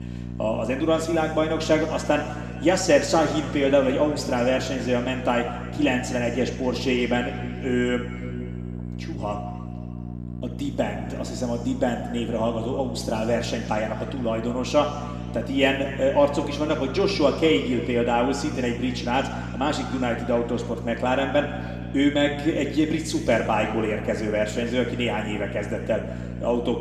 az Endurance világbajnokságon. Aztán Yasser Sahin például egy ausztrál versenyző a Mentai 91-es porsche ő Csúha a D-Band, azt hiszem a D-Band névre hallgató Ausztrál versenypályának a tulajdonosa. Tehát ilyen arcok is vannak, hogy Joshua Cagill például, szintén egy brit srác, a másik United Autosport McLarenben, ő meg egy brit superbike-ból érkező versenyző, aki néhány éve kezdett el